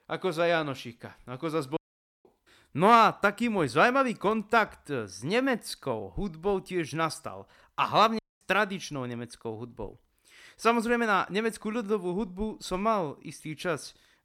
Ako za Janošíka. Ako za zbojníkov. No a taký môj zaujímavý kontakt s nemeckou hudbou tiež nastal. A hlavne tradičnou nemeckou hudbou. Samozrejme na nemeckú ľudovú hudbu som mal istý čas